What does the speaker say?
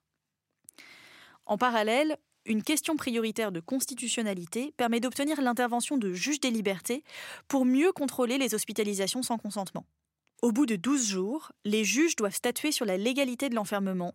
En parallèle, une question prioritaire de constitutionnalité permet d'obtenir l'intervention de juges des libertés pour mieux contrôler les hospitalisations sans consentement. Au bout de 12 jours, les juges doivent statuer sur la légalité de l'enfermement